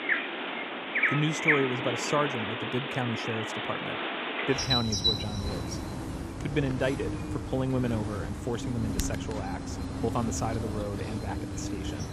The news story was about a sergeant with the Bibb County Sheriff's Department, Bibb County is where John lives, who'd been indicted for pulling women over and forcing them into sexual acts, both on the side of the road and back at the station.